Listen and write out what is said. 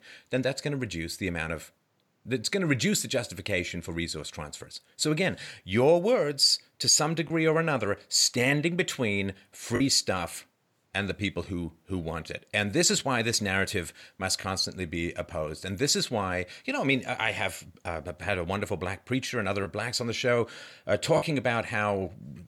then that's going to reduce the amount of it's going to reduce the justification for resource transfers so again your words to some degree or another standing between free stuff and the people who who want it and this is why this narrative must constantly be opposed and this is why you know i mean i have uh, had a wonderful black preacher and other blacks on the show uh, talking about how